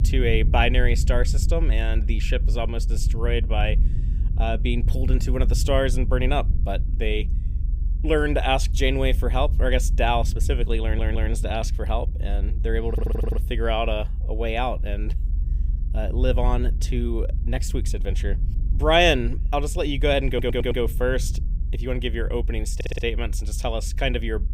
to a binary star system, and the ship is almost destroyed by uh, being pulled into one of the stars and burning up, but they learn to ask janeway for help or i guess dal specifically learns to ask for help and they're able to figure out a, a way out and uh, live on to next week's adventure brian i'll just let you go ahead and go first if you want to give your opening statements and just tell us kind of your